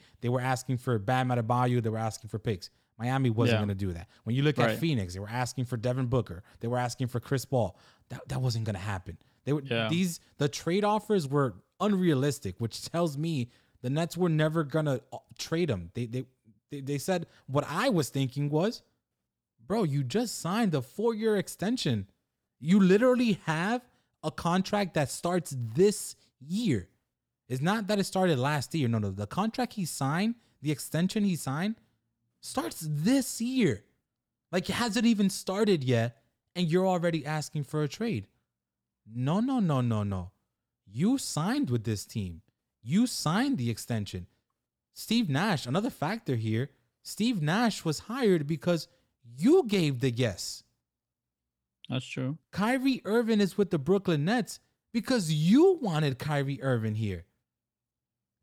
they were asking for Bam at a Bayou, they were asking for picks. Miami wasn't yeah. gonna do that. When you look right. at Phoenix, they were asking for Devin Booker, they were asking for Chris Ball. That, that wasn't gonna happen. They were yeah. these the trade offers were unrealistic, which tells me the Nets were never gonna trade them. They they they said what I was thinking was, bro, you just signed a four year extension. You literally have a contract that starts this year. It's not that it started last year. No, no. The contract he signed, the extension he signed, starts this year. Like, it hasn't even started yet. And you're already asking for a trade. No, no, no, no, no. You signed with this team, you signed the extension. Steve Nash, another factor here. Steve Nash was hired because you gave the yes. That's true. Kyrie Irving is with the Brooklyn Nets because you wanted Kyrie Irving here.